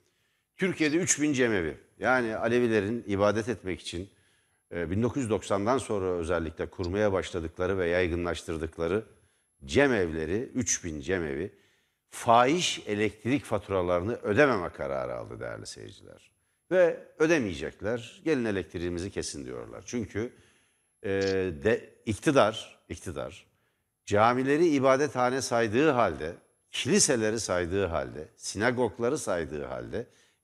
Türkiye'de 3 bin cemevi yani Alevilerin ibadet etmek için 1990'dan sonra özellikle kurmaya başladıkları ve yaygınlaştırdıkları cemevleri, 3 bin cemevi faiş elektrik faturalarını ödememe kararı aldı değerli seyirciler. Ve ödemeyecekler. Gelin elektriğimizi kesin diyorlar. Çünkü e, de, iktidar, iktidar camileri ibadethane saydığı halde, kiliseleri saydığı halde, sinagogları saydığı halde